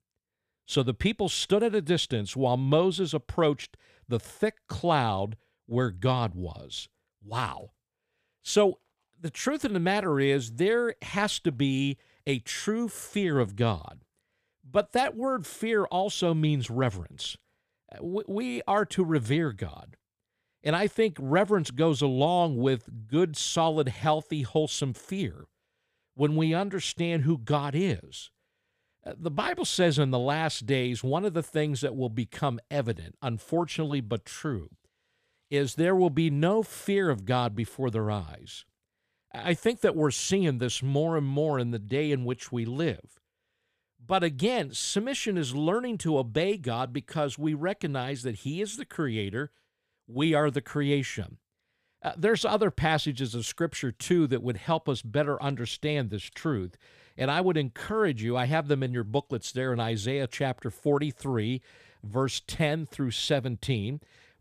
So the people stood at a distance while Moses approached the thick cloud where God was. Wow. So the truth of the matter is there has to be a true fear of God. But that word fear also means reverence. We are to revere God. And I think reverence goes along with good, solid, healthy, wholesome fear when we understand who God is. The Bible says in the last days, one of the things that will become evident, unfortunately but true, is there will be no fear of God before their eyes. I think that we're seeing this more and more in the day in which we live. But again, submission is learning to obey God because we recognize that He is the Creator. We are the creation. Uh, there's other passages of Scripture too that would help us better understand this truth. And I would encourage you, I have them in your booklets there in Isaiah chapter 43, verse 10 through 17.